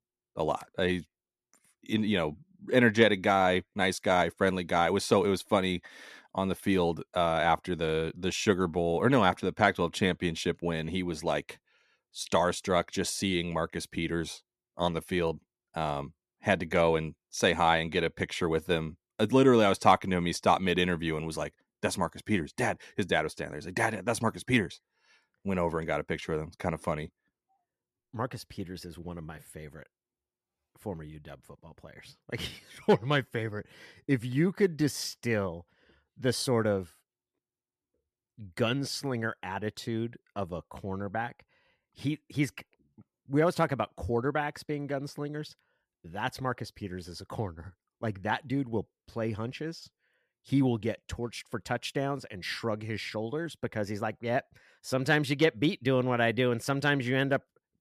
a lot. I, in you know energetic guy, nice guy, friendly guy. It was so it was funny on the field uh after the the Sugar Bowl or no after the Pac 12 championship win. he was like starstruck just seeing Marcus Peters on the field. Um had to go and say hi and get a picture with him. Literally I was talking to him he stopped mid interview and was like, that's Marcus Peters. Dad his dad was standing there. He's like, Dad, that's Marcus Peters. Went over and got a picture of him. It's kind of funny. Marcus Peters is one of my favorite Former UW football players. Like he's one of my favorite. If you could distill the sort of gunslinger attitude of a cornerback, he he's we always talk about quarterbacks being gunslingers. That's Marcus Peters as a corner. Like that dude will play hunches. He will get torched for touchdowns and shrug his shoulders because he's like, Yep, yeah, sometimes you get beat doing what I do, and sometimes you end up.